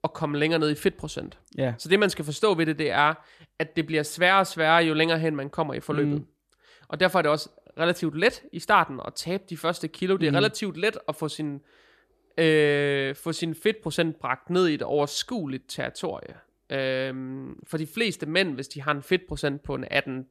at komme længere ned i fedtprocent. Yeah. Så det, man skal forstå ved det, det er, at det bliver sværere og sværere, jo længere hen, man kommer i forløbet. Mm. Og derfor er det også relativt let i starten at tabe de første kilo. Det er relativt let at få sin øh, fedtprocent bragt ned i et overskueligt territorie. Uh, for de fleste mænd, hvis de har en procent